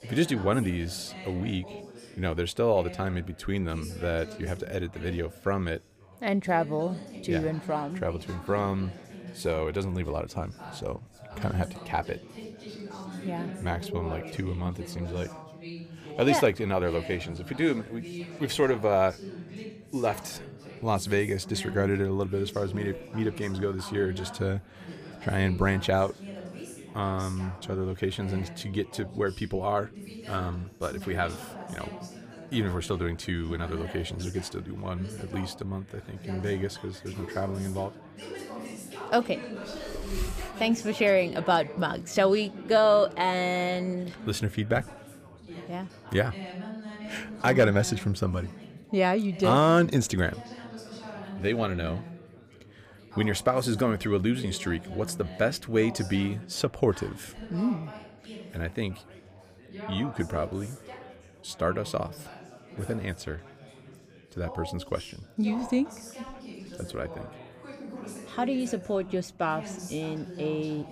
if you just do one of these a week, you know, there's still all the time in between them that you have to edit the video from it, and travel to yeah. and from, travel to and from. So it doesn't leave a lot of time. So you kind of have to cap it. Yeah. Maximum like two a month. It seems like, at least yeah. like in other locations. If we do, we we've sort of uh left. Las Vegas disregarded it a little bit as far as meetup meet up games go this year, just to try and branch out um, to other locations and to get to where people are. Um, but if we have, you know, even if we're still doing two in other locations, we could still do one at least a month, I think, in Vegas because there's no traveling involved. Okay. Thanks for sharing about mugs. Shall we go and listener feedback? Yeah. Yeah. I got a message from somebody. Yeah, you did. On Instagram. They want to know when your spouse is going through a losing streak, what's the best way to be supportive? Mm. And I think you could probably start us off with an answer to that person's question. You think? That's what I think. How do you support your spouse in a